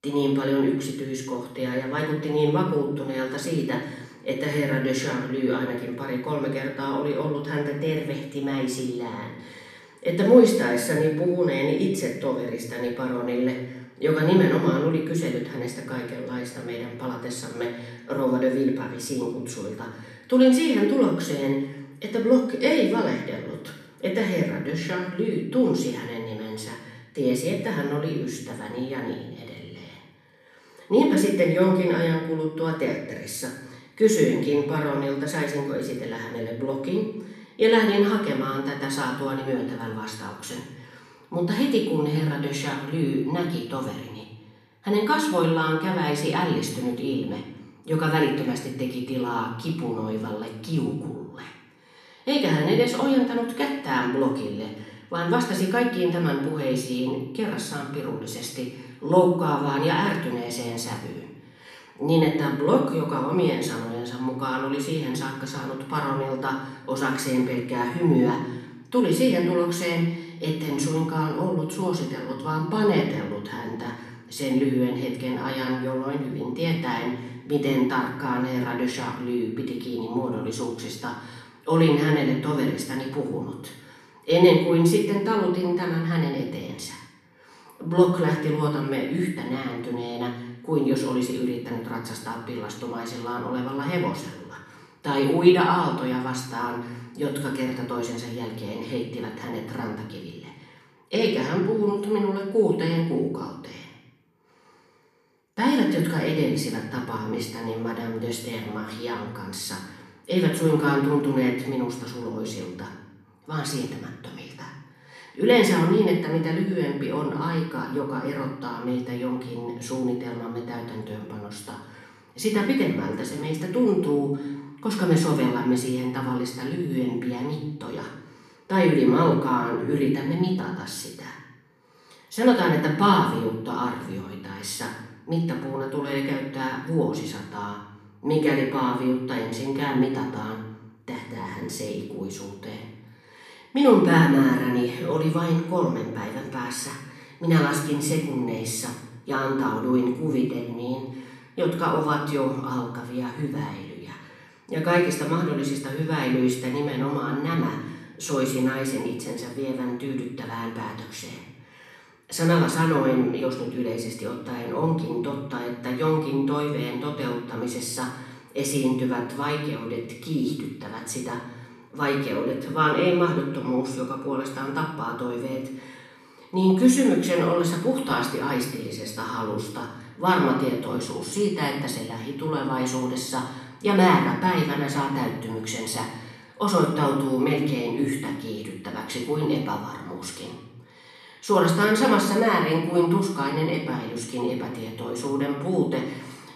niin paljon yksityiskohtia ja vaikutti niin vakuuttuneelta siitä, että herra de Charlie ainakin pari-kolme kertaa oli ollut häntä tervehtimäisillään. Että muistaessani puhuneeni itse toveristani Baronille, joka nimenomaan oli kysellyt hänestä kaikenlaista meidän palatessamme Rova de Vilparisin kutsuilta, tulin siihen tulokseen – että Blok ei valehdellut, että herra de Charlie tunsi hänen nimensä, tiesi, että hän oli ystäväni ja niin edelleen. Niinpä sitten jonkin ajan kuluttua teatterissa kysyinkin Baronilta, saisinko esitellä hänelle Blokin, ja lähdin hakemaan tätä saatuani myöntävän vastauksen. Mutta heti kun herra de Charlie näki toverini, hänen kasvoillaan käväisi ällistynyt ilme, joka välittömästi teki tilaa kipunoivalle kiukulle. Eikä hän edes ojentanut kättään blokille, vaan vastasi kaikkiin tämän puheisiin kerrassaan pirullisesti, loukkaavaan ja ärtyneeseen sävyyn. Niin että Blok, joka omien sanojensa mukaan oli siihen saakka saanut paronilta osakseen pelkkää hymyä, Tuli siihen tulokseen, etten suinkaan ollut suositellut, vaan panetellut häntä sen lyhyen hetken ajan, jolloin hyvin tietäen, miten tarkkaan herra de Charlie piti kiinni muodollisuuksista, olin hänelle toveristani puhunut, ennen kuin sitten talutin tämän hänen eteensä. Blok lähti luotamme yhtä nääntyneenä kuin jos olisi yrittänyt ratsastaa pillastumaisillaan olevalla hevosella. Tai uida aaltoja vastaan, jotka kerta toisensa jälkeen heittivät hänet rantakiville. Eikä hän puhunut minulle kuuteen kuukauteen. Päivät, jotka edelsivät tapaamistani Madame de kanssa, eivät suinkaan tuntuneet minusta suloisilta, vaan sietämättömiltä. Yleensä on niin, että mitä lyhyempi on aika, joka erottaa meitä jonkin suunnitelmamme täytäntöönpanosta, sitä pitemmältä se meistä tuntuu, koska me sovellamme siihen tavallista lyhyempiä mittoja. Tai ylimalkaan yritämme mitata sitä. Sanotaan, että paaviutta arvioitaessa mittapuuna tulee käyttää vuosisataa. Mikäli paaviutta ensinkään mitataan, tähtäähän se ikuisuuteen. Minun päämääräni oli vain kolmen päivän päässä. Minä laskin sekunneissa ja antauduin kuvitelmiin, jotka ovat jo alkavia hyväilyjä. Ja kaikista mahdollisista hyväilyistä nimenomaan nämä soisi naisen itsensä vievän tyydyttävään päätökseen. Sanalla sanoen, jos nyt yleisesti ottaen onkin totta, että jonkin toiveen toteuttamisessa esiintyvät vaikeudet kiihdyttävät sitä, Vaikeudet, vaan ei mahdottomuus, joka puolestaan tappaa toiveet, niin kysymyksen ollessa puhtaasti aistillisesta halusta, varma tietoisuus siitä, että se lähitulevaisuudessa ja määrä päivänä saa täyttymyksensä, osoittautuu melkein yhtä kiihdyttäväksi kuin epävarmuuskin. Suorastaan samassa määrin kuin tuskainen epäilyskin epätietoisuuden puute